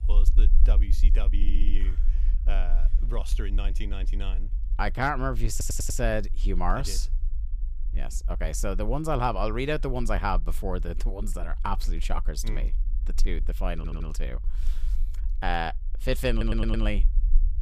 was The WCW uh, Roster in 1999 I can't remember if you said Hugh Morris. Yes okay so the ones I'll have I'll read out the ones I have before The, the ones that are absolute shockers to mm. me the two the final two uh fit finley